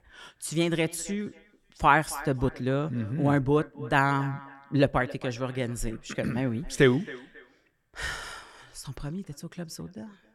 Tu viendrais-tu faire ce bout-là mm-hmm. ou un bout dans le party que je veux organiser? comme, mais oui. C'était où? Son premier, était au Club